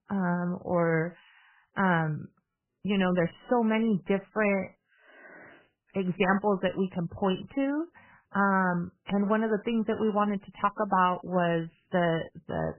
um, or um, you know, there's so many different examples that we can point to. Um, and one of the things that we wanted to talk about was the the